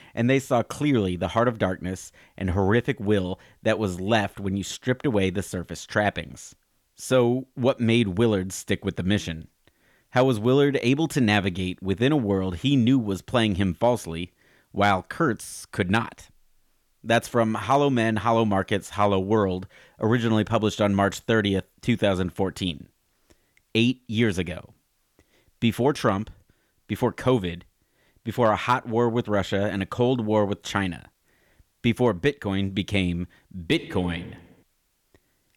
and they saw clearly the heart of darkness and horrific will that was left when you stripped away the surface trappings. So, what made Willard stick with the mission? How was Willard able to navigate within a world he knew was playing him falsely, while Kurtz could not? That's from Hollow Men, Hollow Markets, Hollow World, originally published on March 30th, 2014. Eight years ago. Before Trump, before COVID, before a hot war with Russia and a cold war with China. Before Bitcoin became Bitcoin.